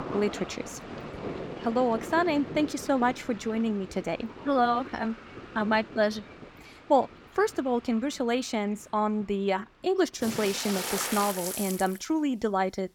literatures. Hello, Oksana, and thank you so much for joining me today. Hello, um, my pleasure. Well, first of all, congratulations on the English translation of this novel, and I'm truly delighted